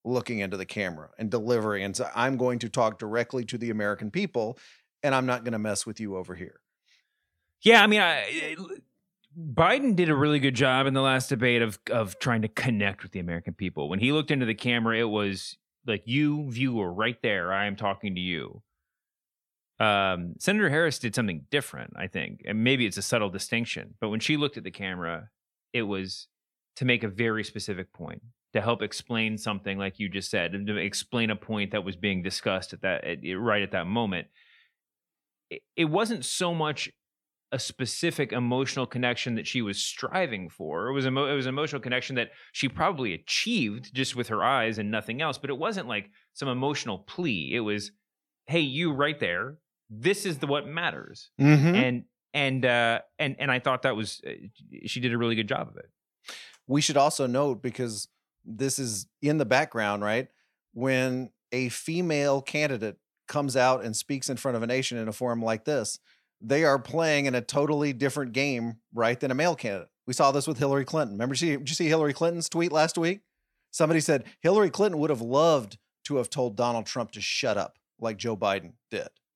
Looking into the camera and delivering. And so I'm going to talk directly to the American people and I'm not going to mess with you over here. Yeah. I mean, I, I, Biden did a really good job in the last debate of, of trying to connect with the American people. When he looked into the camera, it was like you, viewer, right there. I am talking to you. Um, Senator Harris did something different, I think. And maybe it's a subtle distinction. But when she looked at the camera, it was to make a very specific point. To help explain something, like you just said, to explain a point that was being discussed at that at, right at that moment, it, it wasn't so much a specific emotional connection that she was striving for. It was an emo- it was an emotional connection that she probably achieved just with her eyes and nothing else. But it wasn't like some emotional plea. It was, hey, you right there. This is the what matters. Mm-hmm. And and uh, and and I thought that was she did a really good job of it. We should also note because. This is in the background, right? When a female candidate comes out and speaks in front of a nation in a forum like this, they are playing in a totally different game, right, than a male candidate. We saw this with Hillary Clinton. Remember, did you see Hillary Clinton's tweet last week? Somebody said Hillary Clinton would have loved to have told Donald Trump to shut up like Joe Biden did.